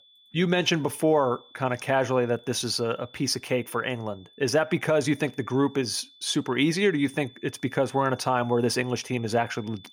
you mentioned before kind of casually that this is a, a piece of cake for england. is that because you think the group is super easy, or do you think it's because we're in a time where this english team is actually le-